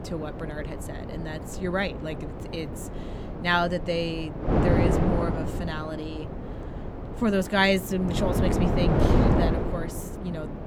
to what Bernard had said. And that's you're right, like it's it's now that they there is more of a finality for those guys, and which also makes me think that of course you know